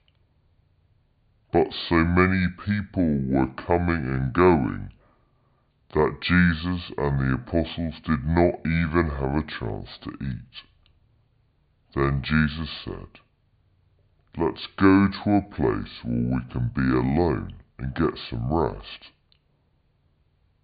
But so many people were coming and going that Jesus and the apostles did not even have a chance to eat. Then Jesus said, "Let's go to a place where we can be alone and get some rest."